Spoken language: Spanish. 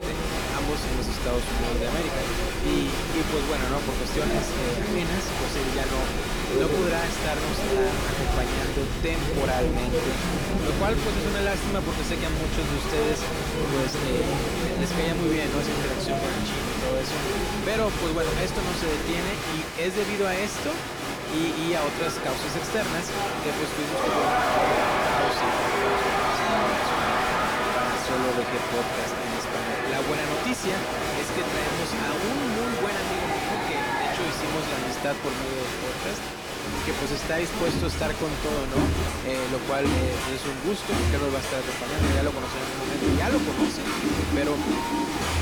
Ambos en los Estados Unidos de América. Y, y pues bueno, no por cuestiones eh, ajenas, pues él ya no no podrá estarnos a, acompañando temporalmente, lo cual pues es una lástima porque sé que a muchos de ustedes pues eh, les cae muy bien, no esa interacción con el chino y todo eso. Pero pues bueno esto no se detiene y es debido a esto y, y a otras causas externas que pues tuvimos que poner un poquito de pausa no por esos meses como ya mencionaba para solo BG podcast en español la buena noticia es que traemos a un muy buen amigo mío que de hecho hicimos la amistad por medio del podcast y que pues está dispuesto a estar con todo no eh, lo cual eh, pues es un gusto porque él nos va a estar acompañando ya lo conocen en un momento ya lo conocen pero